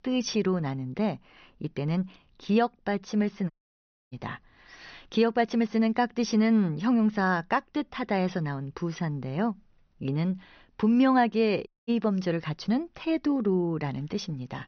나는데 이때는 기억받침을 쓰는 맞습니다. 기억받침을 쓰는 깍듯이는 형용사 깍듯하다에서 나온 부사인데요. 이는 분명하게 예의범절을 갖추는 태도로라는 뜻입니다.